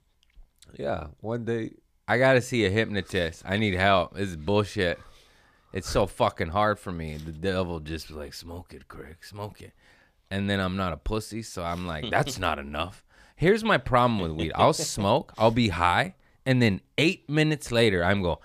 Yeah, one day. I gotta see a hypnotist. I need help. It's bullshit. It's so fucking hard for me. The devil just like smoke it quick, smoke it, and then I'm not a pussy. So I'm like, that's not enough. Here's my problem with weed. I'll smoke. I'll be high. And then eight minutes later, I'm going,